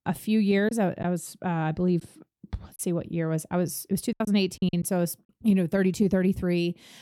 a few years, I, I was, uh, I believe, let's see what year it was I was, it was 2018. So it was, you know, 32,